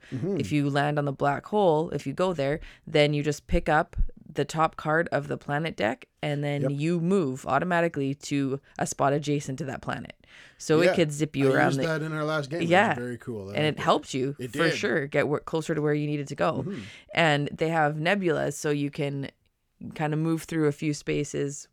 if you land on the black hole, if you go there, then you just pick up the top card of the planet deck and then yep. you move automatically to a spot adjacent to that planet. So yeah. it could zip you I around. used the... that in our last game. Yeah. Very cool. That and it sense. helps you it for did. sure get closer to where you needed to go. Mm-hmm. And they have nebulas so you can, kind of move through a few spaces